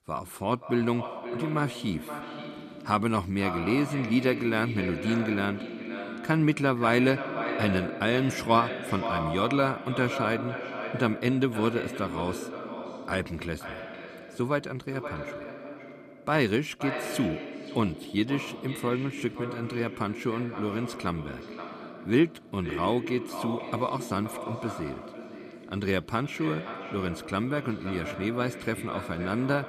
war auf Fortbildung und im Archiv, habe noch mehr gelesen, Lieder gelernt, Melodien gelernt, kann mittlerweile einen Almschrohr von einem Jodler unterscheiden und am Ende wurde es daraus. Alpenklesmer. Soweit Andrea Panschur. Bayerisch geht's zu und Jiddisch im folgenden Stück mit Andrea Panschur und Lorenz Klamberg. Wild und rau geht's zu, aber auch sanft und beseelt. Andrea Panschur, Lorenz Klamberg und Ilja Schneeweiß treffen aufeinander